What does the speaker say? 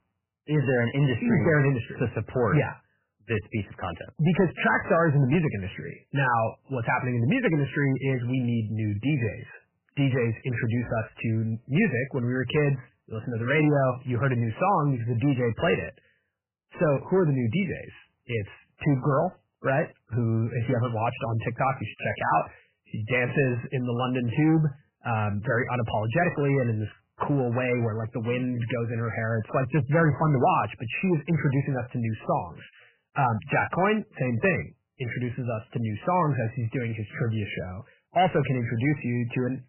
Is there an industry, is there an industry? to support yeah. this piece of content? Because Trackstar is in the music industry. Now, what's happening in the music industry is we need new DJs. DJs introduce us to music when we were kids. You listen to the radio, you heard a new song because the DJ played it. So, who are the new DJs? It's Tube Girl, right? Who, if you haven't watched on TikTok, you should check out. She dances in the London Tube um, very unapologetically and in this cool way where like the wind goes in her hair. It's like just very fun to watch, but she is introducing us to new songs. Um, Jack Coyne, same thing, introduces us to new songs as he's doing his trivia show. Also, can introduce you to an